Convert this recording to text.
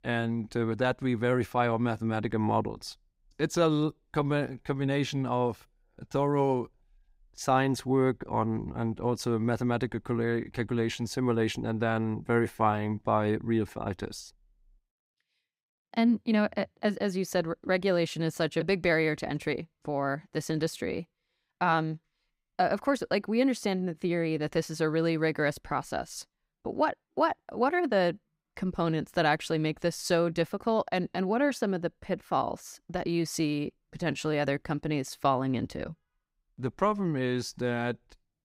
And uh, with that, we verify our mathematical models. It's a comb- combination of Thorough science work on and also mathematical cal- calculation simulation and then verifying by real fighters. And you know, as as you said, re- regulation is such a big barrier to entry for this industry. Um, uh, of course, like we understand in the theory that this is a really rigorous process. But what what what are the components that actually make this so difficult? And and what are some of the pitfalls that you see? Potentially, other companies falling into the problem is that